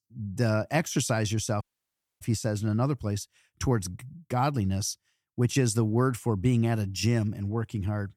the exercise yourself he says in another place towards godliness which is the word for being at a gym and working hard